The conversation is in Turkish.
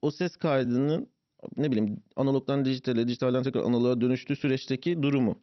o ses kaydının ne bileyim analogdan dijitale, dijitalden tekrar analoga dönüştü süreçteki durumu.